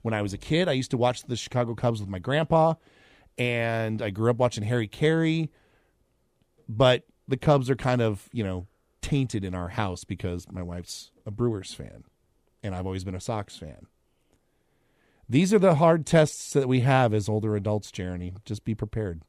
when I was a kid, I used to watch the Chicago Cubs with my grandpa, and I grew up watching Harry Carey. But the Cubs are kind of, you know, tainted in our house because my wife's a Brewers fan, and I've always been a Sox fan. These are the hard tests that we have as older adults, Jeremy. Just be prepared.